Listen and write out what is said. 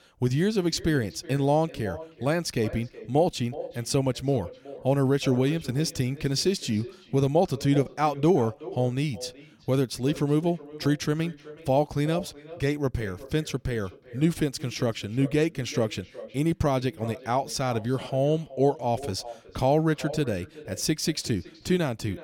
with years of experience in lawn care, landscaping, mulching, and so much more. Owner Richard Williams and his team can assist you with a multitude of outdoor home needs, whether it's leaf removal, tree trimming, fall cleanups. Gate repair, fence repair, new fence construction, new gate construction, any project on the outside of your home or office, call Richard today at 662 292